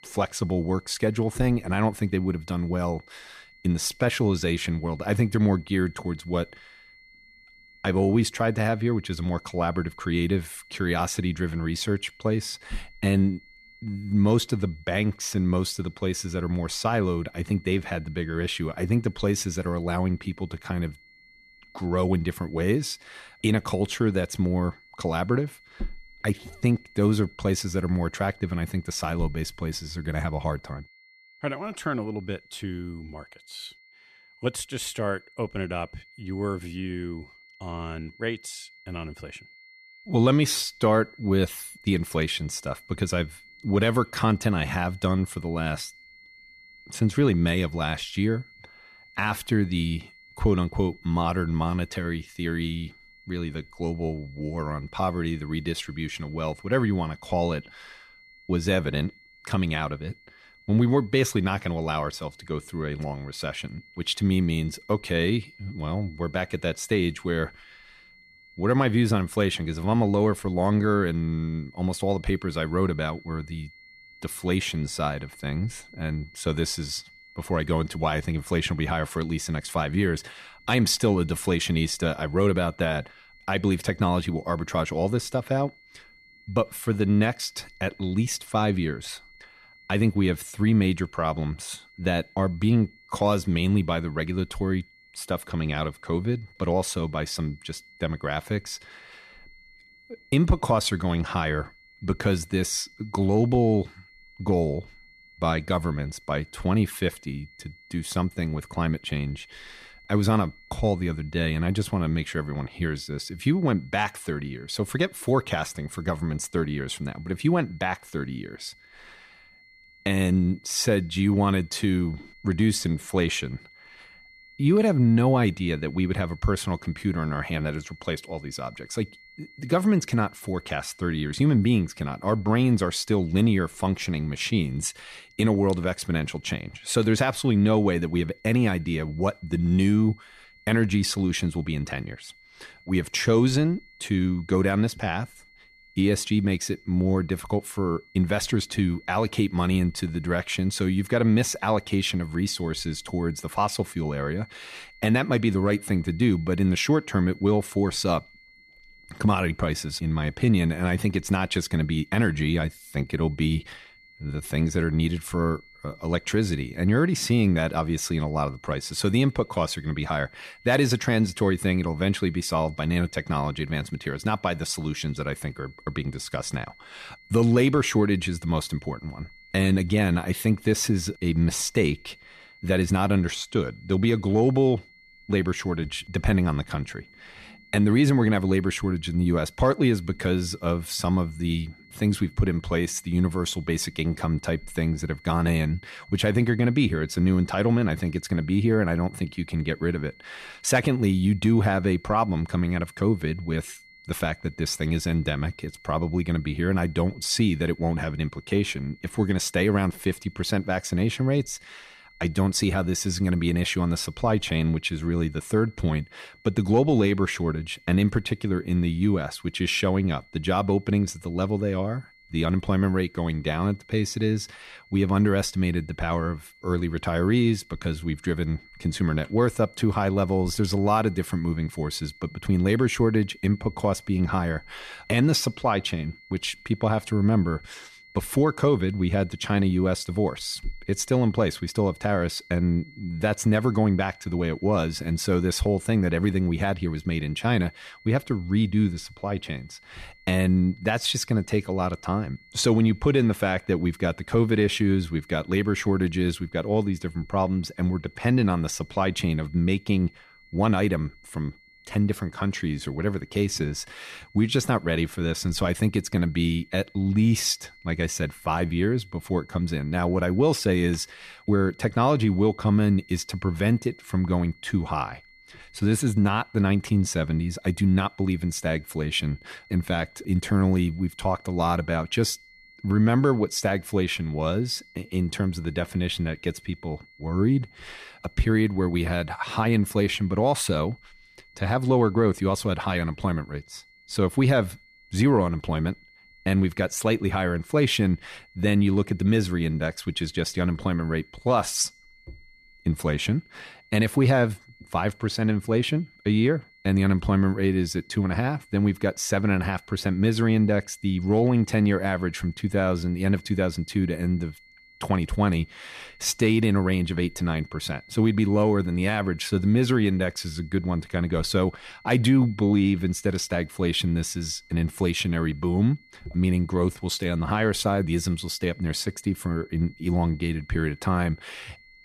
Flexible work schedule thing. And I don't think they would have done well in the specialization world. I think they're more geared towards what I've always tried to have here, which is a more collaborative, creative, curiosity driven research place. And most of the banks and most of the places that are more siloed, I think they've had the bigger issue. I think the places that are allowing people to kind of grow in different ways in a culture that's more collaborative. I think those are places that are more attractive, and I think the silo based places are going to have a hard time. All right, I want to turn a little bit to markets. Let's just start, open it up, your view on rates and on inflation. Well, let me start with the inflation stuff because I've, whatever content I have done for the last, since really May of last year, after the quote unquote modern monetary theory. Really, the global war on poverty, the redistribution of wealth, whatever you want to call it, was evident coming out of it when we were basically not going to allow ourselves to go through a long recession, which to me means, okay, well, we're back at that stage where what are my views on inflation? Because if I'm a lower for longer, and almost all the papers I wrote about were the deflation side of things, and so this is. Before I go into why I think inflation will be higher for at least the next five years, I am still a deflationista. I wrote about that. I believe technology will arbitrage all this stuff out. But for the next at least five years, I think we have three major problems that are being caused mainly by the regulatory stuff coming out of COVID, but also by some just demographics. Input costs are going higher because this global goal by governments by 2050 to do something with climate change. I was on a call the other day and I just want to make sure everyone hears this. If you went back 30 years, so forget forecasting for governments 30 years from now, but if you went back 30 years and said you wanted to reduce inflation, you would have no idea that we would have a personal computer in our hand that has replaced all these objects like the governments cannot forecast 30 years. Human beings cannot. Our brains are still linear functioning machines in a world of exponential change. So there's absolutely no way that we have any idea what the new energy solutions will be in 10 years. We have chosen to go down this path. ESG makes it more difficult for investors to allocate money into the direction. So you've got a misallocation of resources towards the fossil fuel area. And that might be the right thing to do. But in the short term, it will force up. Commodity prices, in my opinion. And I think it's not just going to be energy. I think it'll be the things that are needed for uh, electricity. And you're already seeing that, obviously, in a lot of the prices. So the input costs are going to be higher. That is a transitory thing. It'll eventually be solved by nanotechnology, advanced materials, not by the solutions that I think are, are being discussed now. The labor shortage is the most important one. And again, I think this is a mistake that is not understood. There'll be a global labor shortage depending on the country. And the reason we're going to have a labor shortage in the U.S. partly is because of some of the things we've put in place, the universal basic income type things that have gone in, which I think are going to be here. It's a new entitlement. I think it's going to be here. And I don't think you can get rid of it. Secondly, you do have a problem coming out of COVID with the fact that this thing is endemic. It's probably going to be here. And I don't see that it won't have an implication. If we're going to stay around 50% vaccination rates, I don't see how this isn't going to be an issue on the supply chain, which is really the third point. But the global labor shortage, and in particular in the US, which is showing up, the job openings at the level they are, the unemployment rate going down at the pace it is. We have underestimated the power of early retirees because we've driven consumer net worth up to high levels. There's a lot of different moving forces, but between labor shortage, input costs being higher and the supply chain, which people have to remember, before COVID, we had the China US divorce. It's still in place. We still have tariffs, and that's never going back to the way it was. And so, this whole thing that everything we had here was made in China, we have to redo the supply chains. And that's just going to take a lot of time. So, when you put in the fact that we've got the COVID issues, we've got labor shortages, we've got all these different problems, and we're dependent on the supply chain of making one item from 10 different countries, or whatever the case is, we're just not ready for this. And so I think it's going to be at least, like I said, five years before it comes in. Now, what I will say is where technology will come in is to prevent it from going too high. So this is not the 1970s. I do not believe in stagflation. In fact, internally, we've talked a lot about just remember what stagflation was in terms of the definition that gets people worried a period where we had high inflation, but also to have lower growth you also had high unemployment rates so if we have zero unemployment and we've got slightly higher inflation then you look at the misery index which is just the unemployment rate plus inflation and if we have 5% inflation a year and the unemployment rate is at 2.5 then we've got 7.5% misery index the rolling 10-year average from 2000 the end of 2002 to end of 2020 stayed in a range of eight to nine percent. So we'd be lower than the average. So the misery index is a good one to kind of go. So I do believe instead of stagflation, this is an inflationary boom, meaning growth will stay on the higher side. The isms will stay up near 60 for an elongated period of time.